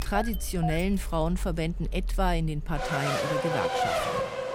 traditionellen Frauenverbänden, etwa in den Parteien oder Gewerkschaften.